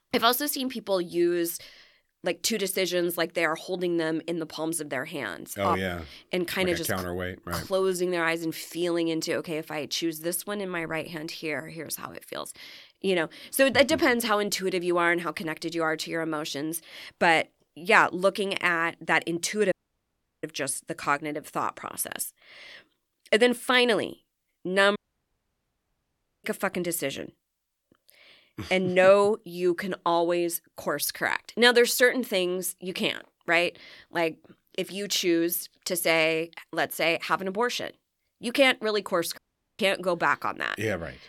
i've also seen people use like two decisions, like they are holding them in the palms of their hands. Um, oh, yeah. And kind of like just counterweight, cl- right? Closing their eyes and feeling into, okay, if I choose this one in my right hand here, here's how it feels. You know, so mm-hmm. that depends how intuitive you are and how connected you are to your emotions. But yeah, looking at that intuitive instead of just the cognitive thought process. And then finally, number make a fucking decision. And know you can always course correct. Now, there's certain things you can't, right? Like if you choose to say, let's say, have an abortion, you can't really course correct. can't go back on that. Yeah, right.